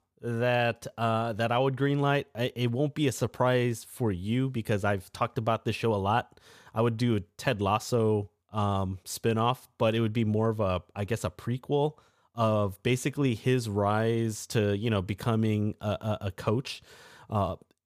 that uh, that i would greenlight I, it won't be a surprise for you because i've talked about this show a lot i would do a ted lasso um, spin-off but it would be more of a i guess a prequel of basically his rise to you know becoming a, a, a coach uh,